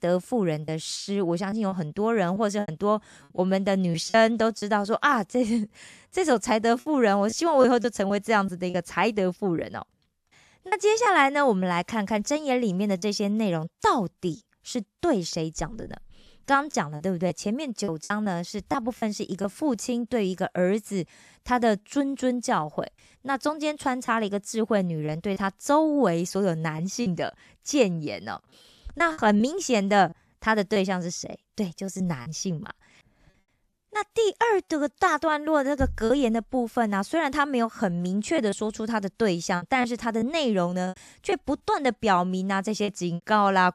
妇人的诗，我相信有很多人，或是很多我们的女生都知道说。说啊，这这首才德妇人，我希望我以后就成为这样子的一个才德妇人哦。那接下来呢，我们来看看《箴言》里面的这些内容，到底是对谁讲的呢？刚,刚讲了，对不对？前面九章呢，是大部分是一个父亲对一个儿子他的谆谆教诲，那中间穿插了一个智慧女人对他周围所有男性的谏言呢、哦。那很明显的，他的对象是谁？对，就是男性嘛。那第二个大段落这个格言的部分呢、啊，虽然他没有很明确的说出他的对象，但是他的内容呢，却不断的表明啊，这些警告啦